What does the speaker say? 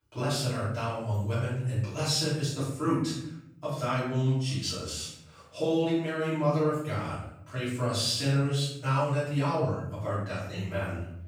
Blessed art thou among women, and blessed is the fruit of thy womb, Jesus. Holy Mary, Mother of God, pray for us sinners now and at the hour of our death. Amen.